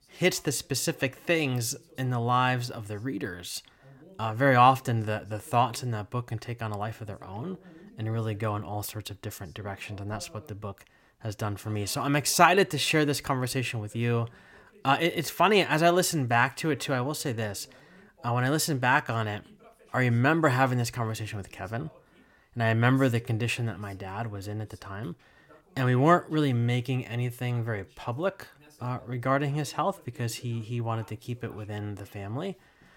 hits the specific things in the lives of the readers, uh, very often the the thoughts in that book can take on a life of their own and really go in all sorts of different directions. And that's what the book. Has done for me. So I'm excited to share this conversation with you. Uh, it, it's funny, as I listen back to it too, I will say this. Uh, when I listen back on it, I remember having this conversation with Kevin. And I remember the condition that my dad was in at the time. And we weren't really making anything very public uh, regarding his health because he, he wanted to keep it within the family.